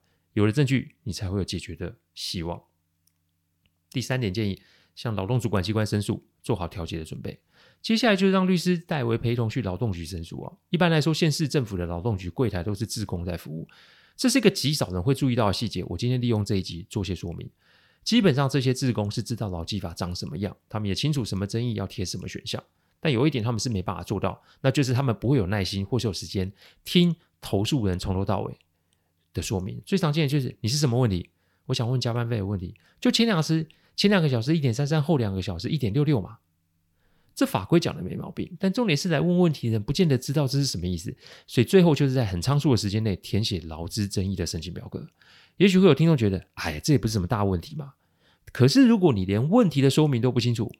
，有了证据你才会有解决的希望。第三点建议，向劳动主管机关申诉，做好调解的准备。接下来就让律师代为陪同去劳动局申诉啊。一般来说，县市政府的劳动局柜台都是自工在服务，这是一个极少人会注意到的细节。我今天利用这一集做些说明。基本上，这些自工是知道劳技法长什么样，他们也清楚什么争议要贴什么选项。但有一点，他们是没办法做到，那就是他们不会有耐心或是有时间听投诉人从头到尾的说明。最常见的就是你是什么问题？我想问加班费的问题。就前两时，前两个小时一点三三，后两个小时一点六六嘛。这法规讲的没毛病，但重点是来问问题的人不见得知道这是什么意思，所以最后就是在很仓促的时间内填写劳资争议的申请表格。也许会有听众觉得，哎，呀，这也不是什么大问题嘛。可是如果你连问题的说明都不清楚